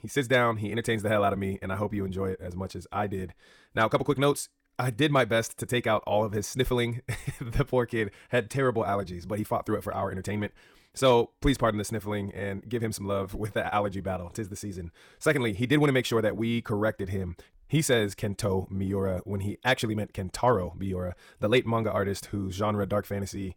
He sits down, he entertains the hell out of me, and I hope you enjoy it as much as I did. Now, a couple quick notes. I did my best to take out all of his sniffling. the poor kid had terrible allergies, but he fought through it for our entertainment. So please pardon the sniffling and give him some love with the allergy battle. Tis the season. Secondly, he did want to make sure that we corrected him. He says Kento Miura when he actually meant Kentaro Miura, the late manga artist whose genre, dark fantasy,